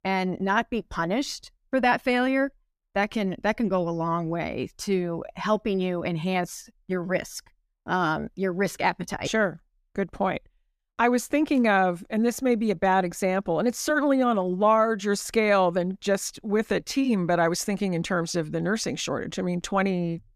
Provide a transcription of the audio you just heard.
and not be punished for that failure that can that can go a long way to helping you enhance your risk um your risk appetite sure good point i was thinking of and this may be a bad example and it's certainly on a larger scale than just with a team but i was thinking in terms of the nursing shortage i mean 20